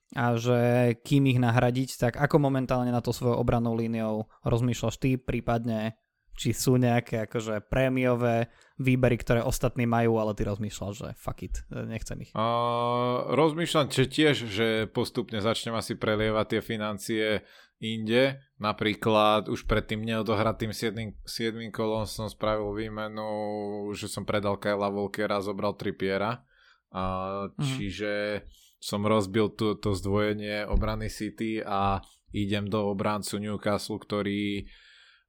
a že kým ich nahradiť, tak ako momentálne na to svojou obranou líniou rozmýšľaš ty, prípadne či sú nejaké akože prémiové výbery, ktoré ostatní majú, ale ty rozmýšľal, že fuck it, nechcem ich. Uh, rozmýšľam, že tiež, že postupne začnem asi prelievať tie financie inde, napríklad už pred tým neodohratým 7 kolom som spravil výmenu, že som predal Kyle'a Volkera a zobral trippiera. piera, uh, čiže uh-huh. som rozbil to, to zdvojenie Obrany City a idem do obrancu Newcastle, ktorý